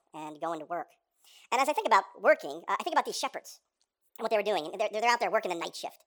and going to work. And as I think about working, uh, I think about these shepherds and what they were doing. And they're, they're, they're out there working the night shift.